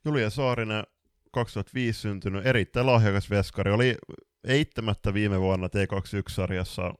Julia Saarinen, 2005 syntynyt erittäin lahjakas veskari, oli eittämättä viime vuonna T21-sarjassa